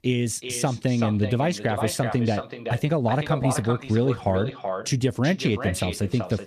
is something and the device graph is something that i think a lot of companies have worked really hard to differentiate themselves, I think the